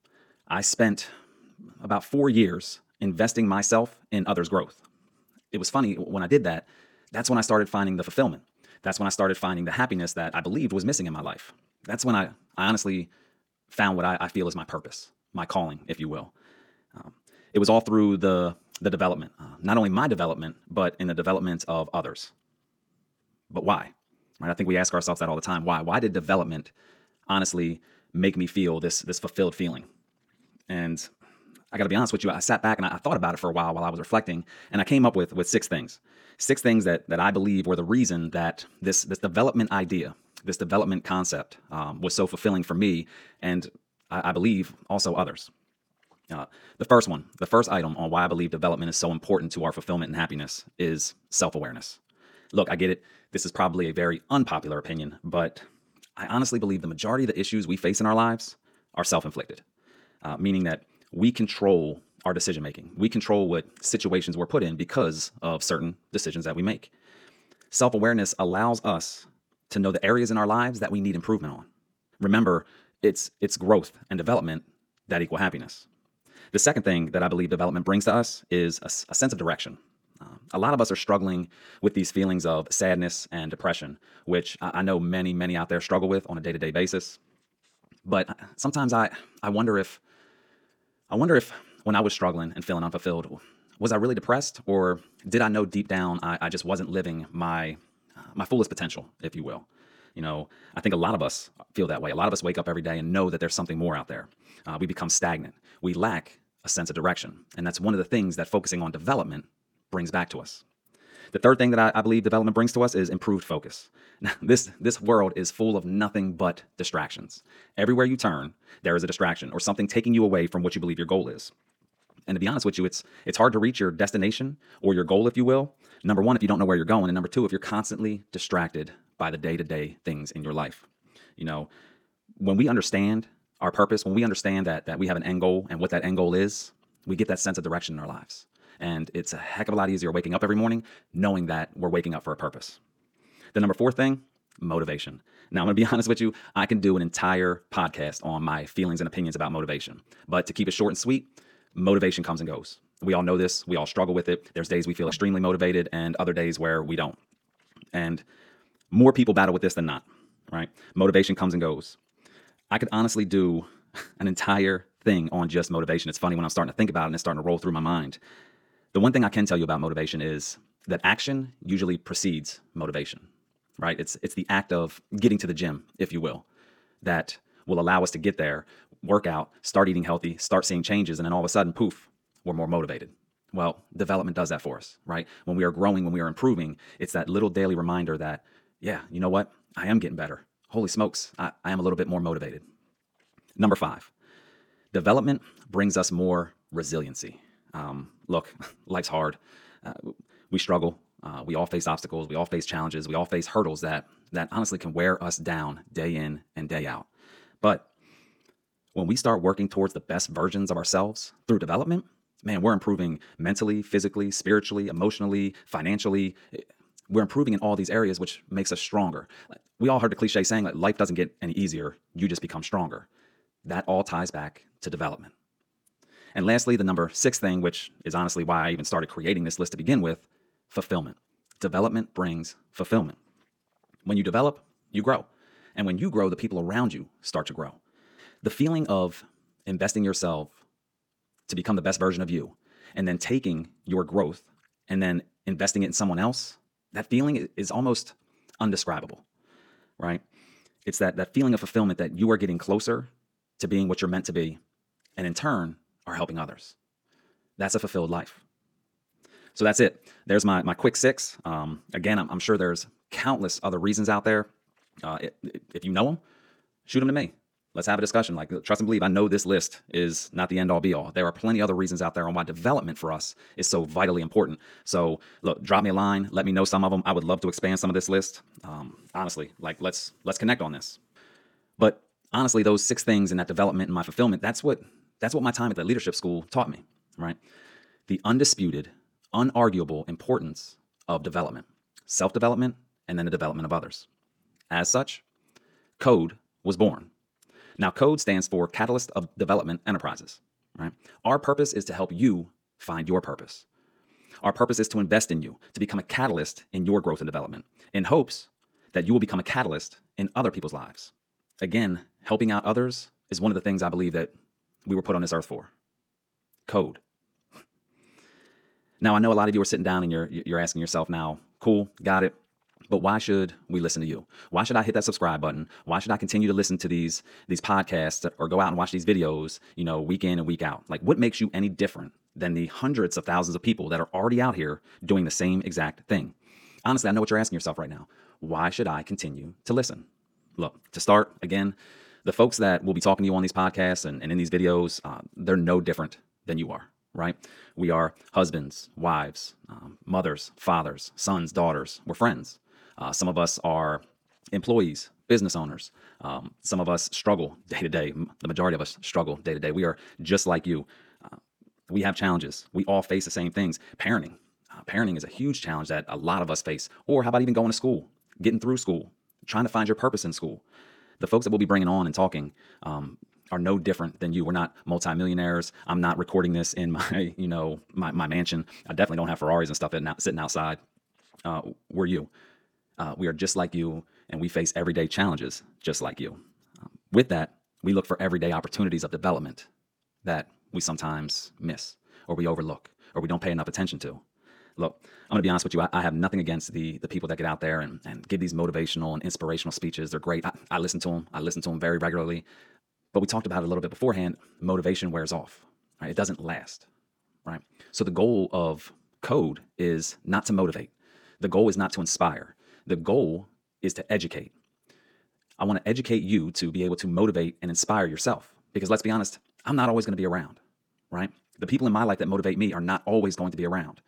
I spent about four years investing myself in others' growth. It was funny when I did that, that's when I started finding the fulfillment. That's when I started finding the happiness that I believed was missing in my life. That's when I, I, honestly found what I, I feel is my purpose, my calling, if you will. Um, it was all through the the development, uh, not only my development, but in the development of others. But why? Right. I think we ask ourselves that all the time. Why? Why did development, honestly, make me feel this this fulfilled feeling? And I gotta be honest with you. I sat back and I, I thought about it for a while while I was reflecting, and I came up with with six things, six things that that I believe were the reason that this this development idea, this development concept, um, was so fulfilling for me, and I, I believe also others. Uh, the first one, the first item on why I believe development is so important to our fulfillment and happiness is. Self awareness. Look, I get it. This is probably a very unpopular opinion, but I honestly believe the majority of the issues we face in our lives are self inflicted, uh, meaning that we control our decision making. We control what situations we're put in because of certain decisions that we make. Self awareness allows us. To know the areas in our lives that we need improvement on. Remember, it's it's growth and development that equal happiness. The second thing that I believe development brings to us is a, a sense of direction. Um, a lot of us are struggling with these feelings of sadness and depression, which I, I know many many out there struggle with on a day to day basis. But sometimes I. I wonder if, I wonder if, when I was struggling and feeling unfulfilled, was I really depressed, or did I know deep down I, I just wasn't living my, uh, my fullest potential, if you will? You know, I think a lot of us feel that way. A lot of us wake up every day and know that there's something more out there. Uh, we become stagnant. We lack a sense of direction and that's one of the things that focusing on development brings back to us the third thing that i, I believe development brings to us is improved focus now this, this world is full of nothing but distractions everywhere you turn there is a distraction or something taking you away from what you believe your goal is and to be honest with you it's, it's hard to reach your destination or your goal if you will number 1 if you don't know where you're going and number 2 if you're constantly distracted by the day-to-day things in your life you know when we understand our purpose when we understand that that we have an end goal and what that end goal is we get that sense of direction in our lives and it's a heck of a lot easier waking up every morning knowing that we're waking up for a purpose the number 4 thing motivation now, I'm going to be honest with you. I can do an entire podcast on my feelings and opinions about motivation. But to keep it short and sweet, motivation comes and goes. We all know this. We all struggle with it. There's days we feel extremely motivated and other days where we don't. And more people battle with this than not, right? Motivation comes and goes. I could honestly do an entire Thing on just motivation. It's funny when I'm starting to think about it and it's starting to roll through my mind. The one thing I can tell you about motivation is that action usually precedes motivation, right? It's, it's the act of getting to the gym, if you will, that will allow us to get there, work out, start eating healthy, start seeing changes, and then all of a sudden, poof, we're more motivated. Well, development does that for us right when we are growing when we are improving it's that little daily reminder that yeah you know what i am getting better holy smokes i, I am a little bit more motivated number five development brings us more resiliency um, look life's hard uh, we struggle uh, we all face obstacles we all face challenges we all face hurdles that that honestly can wear us down day in and day out but when we start working towards the best versions of ourselves through development man we're improving mentally physically spiritually emotionally financially we're improving in all these areas which makes us stronger we all heard the cliche saying that life doesn't get any easier you just become stronger that all ties back to development. And lastly, the number 6 thing which is honestly why I even started creating this list to begin with, fulfillment. Development brings fulfillment. When you develop, you grow. And when you grow, the people around you start to grow. The feeling of investing yourself to become the best version of you and then taking your growth and then investing it in someone else that feeling is almost indescribable right it's that that feeling of fulfillment that you are getting closer to being what you're meant to be and in turn are helping others that's a fulfilled life so that's it there's my my quick six. Um, again, I'm, I'm sure there's countless other reasons out there. Uh, it, it, if you know them, shoot them to me. Let's have a discussion. Like trust and believe. I know this list is not the end all be all. There are plenty other reasons out there on why development for us is so vitally important. So look, drop me a line. Let me know some of them. I would love to expand some of this list. Um, honestly, like let's let's connect on this but honestly those six things in that development and my fulfillment that's what that's what my time at the leadership school taught me right the undisputed unarguable importance of development self development and then the development of others as such code was born now, Code stands for Catalyst of Development Enterprises, right? Our purpose is to help you find your purpose. Our purpose is to invest in you, to become a catalyst in your growth and development, in hopes that you will become a catalyst in other people's lives. Again, helping out others is one of the things I believe that we were put on this earth for. Code. Now, I know a lot of you are sitting down and you're, you're asking yourself now, cool, got it, but why should we listen to you? Why should I hit that subscribe button? Why should I continue to listen to these, these podcasts or go out and watch these videos, you know, week in and week out? Like, what makes you any different than the hundreds of thousands of people that are already out here doing the same exact thing? Honestly, I know what you're asking yourself right now. Why should I continue to listen? Look, to start again, the folks that will be talking to you on these podcasts and, and in these videos, uh, they're no different than you are, right? We are husbands, wives, um, mothers, fathers, sons, daughters. We're friends. Uh, some of us are employees, business owners. Um, some of us struggle day to day the majority of us struggle day to day we are just like you uh, we have challenges we all face the same things parenting uh, parenting is a huge challenge that a lot of us face or how about even going to school getting through school trying to find your purpose in school the folks that we'll be bringing on and talking um, are no different than you we're not multi-millionaires i'm not recording this in my you know my my mansion i definitely don't have ferraris and stuff sitting outside uh, we're you uh, we are just like you and we face everyday challenges just like you with that we look for everyday opportunities of development that we sometimes miss or we overlook or we don't pay enough attention to. Look, I'm gonna be honest with you. I, I have nothing against the, the people that get out there and, and give these motivational and inspirational speeches. They're great. I, I listen to them. I listen to them very regularly. But we talked about it a little bit beforehand. Motivation wears off, right? It doesn't last, right? So the goal of code is not to motivate. The goal is not to inspire. The goal is to educate. I want to educate you to be able to motivate and inspire yourself. Because let's be honest, I'm not always going to be around, right? The people in my life that motivate me are not always going to be around.